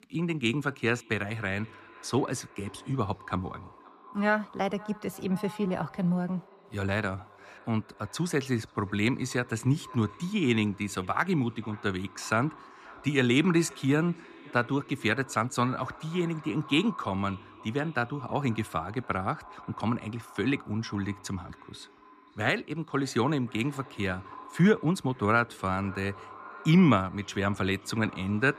in den Gegenverkehrsbereich rein, so als gäbe es überhaupt keinen Morgen. Ja, leider gibt es eben für viele auch keinen Morgen. Ja, leider. Und ein zusätzliches Problem ist ja, dass nicht nur diejenigen, die so wagemutig unterwegs sind, die ihr Leben riskieren, dadurch gefährdet sind, sondern auch diejenigen, die entgegenkommen, die werden dadurch auch in Gefahr gebracht und kommen eigentlich völlig unschuldig zum Handkuss. Weil eben Kollisionen im Gegenverkehr für uns Motorradfahrende immer mit schweren Verletzungen ändert,